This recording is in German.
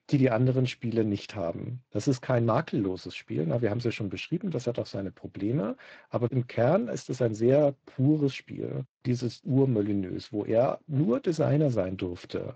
die die anderen Spiele nicht haben. Das ist kein makelloses Spiel. Na, wir haben es ja schon beschrieben, das hat auch seine Probleme, aber im Kern ist es ein sehr pures Spiel, dieses Urmöllinös, wo er nur Designer sein durfte.